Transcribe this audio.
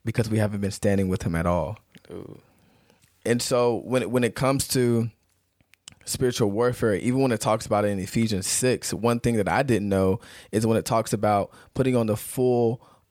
because we haven't been standing with Him at all. Ooh. And so when it, when it comes to Spiritual warfare. Even when it talks about it in Ephesians six, one thing that I didn't know is when it talks about putting on the full